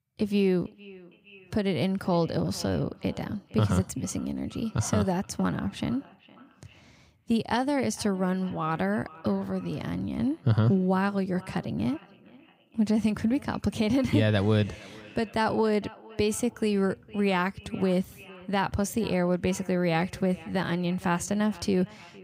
if you put it in cold, it will slow it down because uh-huh. it's missing energy. Uh-huh. So that's one option. The other is to run water over the onion uh-huh. while you're cutting it, which I think would be complicated. Yeah, that would. but that would basically re- react with that plus the air would basically react with the onion fast enough to